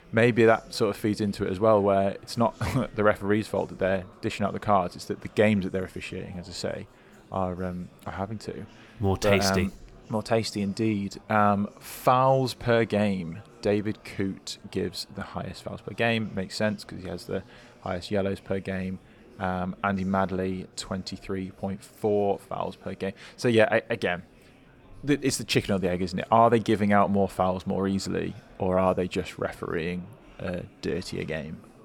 maybe that sort of feeds into it as well, where it's not the referee's fault that they're dishing out the cards, it's that the games that they're officiating, as I say, are, um, are having to more tasty, but, um, more tasty indeed. Um, fouls per game. David Coote gives the highest fouls per game. Makes sense because he has the highest yellows per game. Um, Andy Madley, twenty three point four fouls per game. So yeah, I, again, it's the chicken or the egg, isn't it? Are they giving out more fouls more easily, or are they just refereeing a dirtier game?